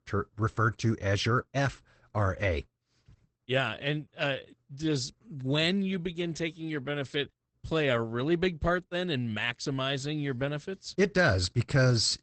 referred to as your FRA. Yeah. And uh, does when you begin taking your benefit play a really big part then in maximizing your benefits? It does because